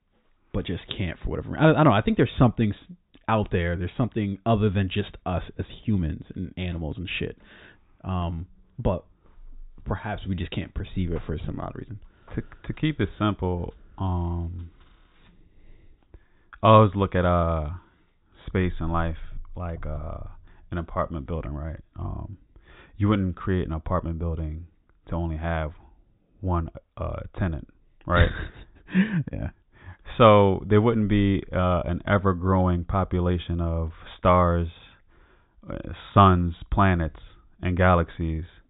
but just can't for whatever reason. i don't know i think there's something out there there's something other than just us as humans and animals and shit um but perhaps we just can't perceive it for some odd reason. To, to keep it simple, um, I always look at a uh, space and life like uh, an apartment building, right? Um, you wouldn't create an apartment building to only have one uh, tenant, right? yeah. So there wouldn't be uh, an ever growing population of stars, suns, planets and galaxies